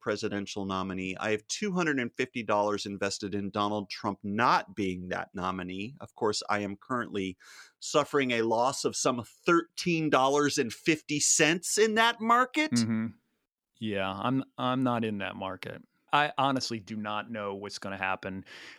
nominee I have $250 invested in Donald Trump not being that nominee of course I am currently suffering a loss of some $13.50 in that market mm-hmm. Yeah I'm I'm not in that market I honestly do not know what's going to happen